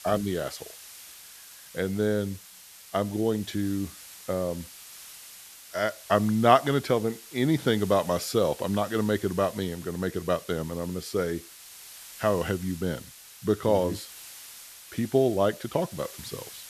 I'm the asshole. And then I'm going to, um, I, I'm not going to tell them anything about myself. I'm not going to make it about me. I'm going to make it about them. And I'm going to say, how have you been? Because mm-hmm. people like to talk about themselves.